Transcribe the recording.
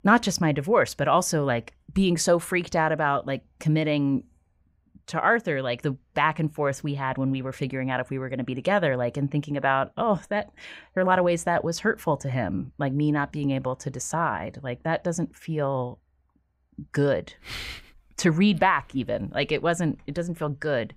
not just my divorce but also like being so freaked out about like committing to arthur like the back and forth we had when we were figuring out if we were going to be together like and thinking about oh that there are a lot of ways that was hurtful to him like me not being able to decide like that doesn't feel good to read back even like it wasn't it doesn't feel good